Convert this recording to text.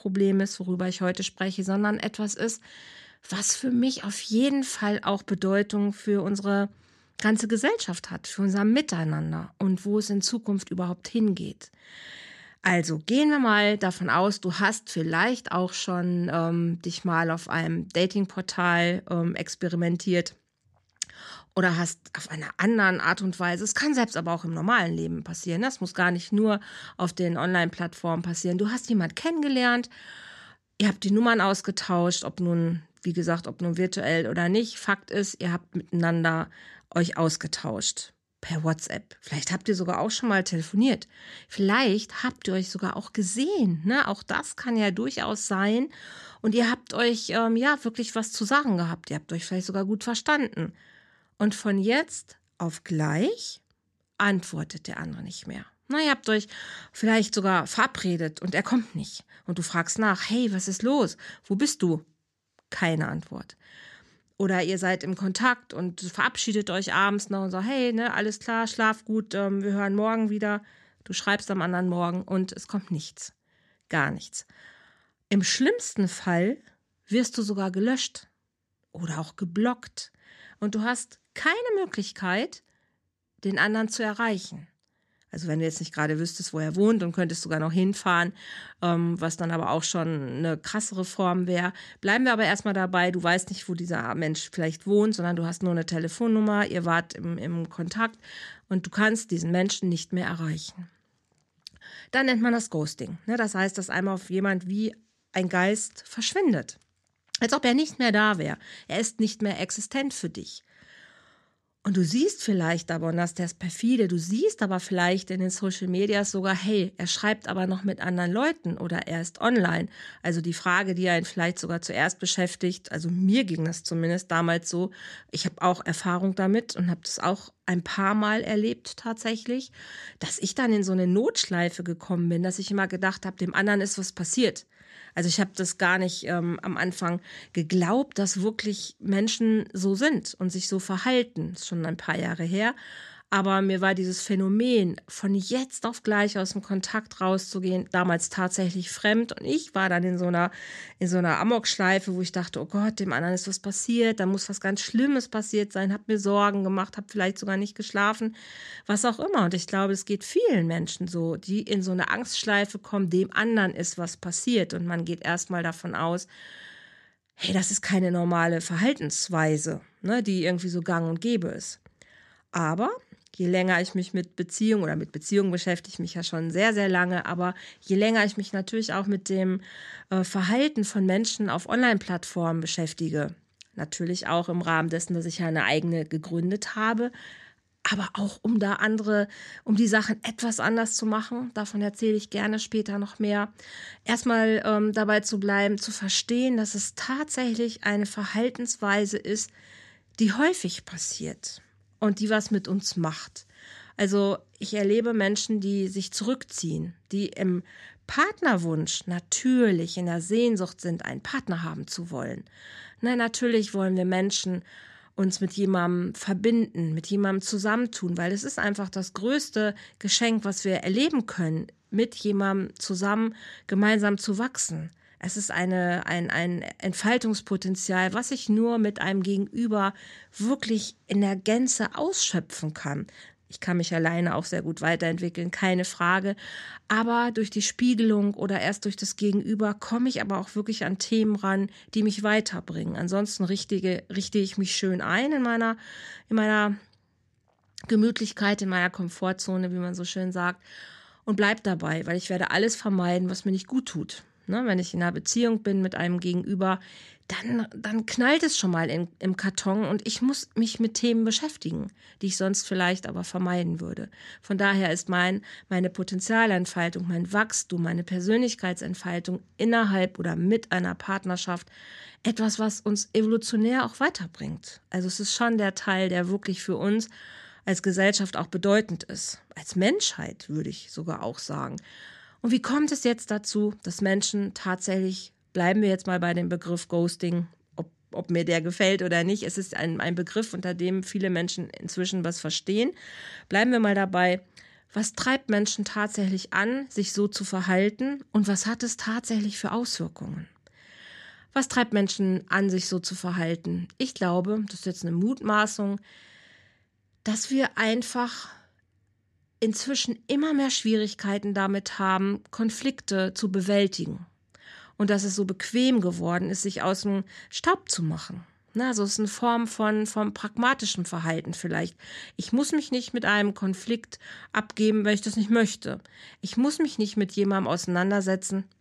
ist, worüber ich heute spreche, sondern etwas ist, was für mich auf jeden Fall auch Bedeutung für unsere ganze Gesellschaft hat, für unser Miteinander und wo es in Zukunft überhaupt hingeht. Also gehen wir mal davon aus, du hast vielleicht auch schon ähm, dich mal auf einem Dating-Portal ähm, experimentiert oder hast auf einer anderen Art und Weise, es kann selbst aber auch im normalen Leben passieren, das muss gar nicht nur auf den Online-Plattformen passieren, du hast jemanden kennengelernt, ihr habt die Nummern ausgetauscht, ob nun, wie gesagt, ob nun virtuell oder nicht, Fakt ist, ihr habt miteinander euch ausgetauscht. Per WhatsApp. Vielleicht habt ihr sogar auch schon mal telefoniert. Vielleicht habt ihr euch sogar auch gesehen. Ne? Auch das kann ja durchaus sein. Und ihr habt euch ähm, ja wirklich was zu sagen gehabt. Ihr habt euch vielleicht sogar gut verstanden. Und von jetzt auf gleich antwortet der andere nicht mehr. Na, ne? ihr habt euch vielleicht sogar verabredet und er kommt nicht. Und du fragst nach: Hey, was ist los? Wo bist du? Keine Antwort. Oder ihr seid im Kontakt und verabschiedet euch abends noch und so, hey, ne, alles klar, schlaf gut, wir hören morgen wieder. Du schreibst am anderen Morgen und es kommt nichts. Gar nichts. Im schlimmsten Fall wirst du sogar gelöscht. Oder auch geblockt. Und du hast keine Möglichkeit, den anderen zu erreichen. Also, wenn du jetzt nicht gerade wüsstest, wo er wohnt, und könntest sogar noch hinfahren, was dann aber auch schon eine krassere Form wäre. Bleiben wir aber erstmal dabei. Du weißt nicht, wo dieser Mensch vielleicht wohnt, sondern du hast nur eine Telefonnummer. Ihr wart im, im Kontakt und du kannst diesen Menschen nicht mehr erreichen. Dann nennt man das Ghosting. Das heißt, dass einmal auf jemand wie ein Geist verschwindet. Als ob er nicht mehr da wäre. Er ist nicht mehr existent für dich. Und du siehst vielleicht aber, dass der ist perfide. Du siehst aber vielleicht in den Social Medias sogar, hey, er schreibt aber noch mit anderen Leuten oder er ist online. Also die Frage, die einen vielleicht sogar zuerst beschäftigt. Also mir ging das zumindest damals so. Ich habe auch Erfahrung damit und habe das auch ein paar Mal erlebt tatsächlich, dass ich dann in so eine Notschleife gekommen bin, dass ich immer gedacht habe, dem anderen ist was passiert. Also ich habe das gar nicht ähm, am Anfang geglaubt, dass wirklich Menschen so sind und sich so verhalten. Das ist schon ein paar Jahre her. Aber mir war dieses Phänomen, von jetzt auf gleich aus dem Kontakt rauszugehen, damals tatsächlich fremd. Und ich war dann in so einer, in so einer Amokschleife, wo ich dachte, oh Gott, dem anderen ist was passiert, da muss was ganz Schlimmes passiert sein, hab mir Sorgen gemacht, hab vielleicht sogar nicht geschlafen, was auch immer. Und ich glaube, es geht vielen Menschen so, die in so eine Angstschleife kommen, dem anderen ist was passiert. Und man geht erstmal davon aus, hey, das ist keine normale Verhaltensweise, ne, die irgendwie so gang und gäbe ist. Aber, Je länger ich mich mit Beziehung oder mit Beziehung beschäftige ich mich ja schon sehr, sehr lange, aber je länger ich mich natürlich auch mit dem Verhalten von Menschen auf Online-Plattformen beschäftige, natürlich auch im Rahmen dessen, dass ich ja eine eigene gegründet habe, aber auch um da andere, um die Sachen etwas anders zu machen, davon erzähle ich gerne später noch mehr, erstmal dabei zu bleiben, zu verstehen, dass es tatsächlich eine Verhaltensweise ist, die häufig passiert. Und die was mit uns macht. Also, ich erlebe Menschen, die sich zurückziehen, die im Partnerwunsch natürlich in der Sehnsucht sind, einen Partner haben zu wollen. Na, natürlich wollen wir Menschen uns mit jemandem verbinden, mit jemandem zusammentun, weil es ist einfach das größte Geschenk, was wir erleben können, mit jemandem zusammen gemeinsam zu wachsen. Es ist eine, ein, ein Entfaltungspotenzial, was ich nur mit einem Gegenüber wirklich in der Gänze ausschöpfen kann. Ich kann mich alleine auch sehr gut weiterentwickeln, keine Frage. Aber durch die Spiegelung oder erst durch das Gegenüber komme ich aber auch wirklich an Themen ran, die mich weiterbringen. Ansonsten richtige, richte ich mich schön ein in meiner in meiner Gemütlichkeit, in meiner Komfortzone, wie man so schön sagt, und bleib dabei, weil ich werde alles vermeiden, was mir nicht gut tut. Wenn ich in einer Beziehung bin mit einem Gegenüber, dann, dann knallt es schon mal in, im Karton und ich muss mich mit Themen beschäftigen, die ich sonst vielleicht aber vermeiden würde. Von daher ist mein, meine Potenzialentfaltung, mein Wachstum, meine Persönlichkeitsentfaltung innerhalb oder mit einer Partnerschaft etwas, was uns evolutionär auch weiterbringt. Also es ist schon der Teil, der wirklich für uns als Gesellschaft auch bedeutend ist. Als Menschheit, würde ich sogar auch sagen. Und wie kommt es jetzt dazu, dass Menschen tatsächlich, bleiben wir jetzt mal bei dem Begriff Ghosting, ob, ob mir der gefällt oder nicht, es ist ein, ein Begriff, unter dem viele Menschen inzwischen was verstehen, bleiben wir mal dabei, was treibt Menschen tatsächlich an, sich so zu verhalten und was hat es tatsächlich für Auswirkungen? Was treibt Menschen an, sich so zu verhalten? Ich glaube, das ist jetzt eine Mutmaßung, dass wir einfach inzwischen immer mehr Schwierigkeiten damit haben Konflikte zu bewältigen und dass es so bequem geworden ist, sich aus dem Staub zu machen. Na, so ist eine Form von vom pragmatischen Verhalten vielleicht. Ich muss mich nicht mit einem Konflikt abgeben, wenn ich das nicht möchte. Ich muss mich nicht mit jemandem auseinandersetzen,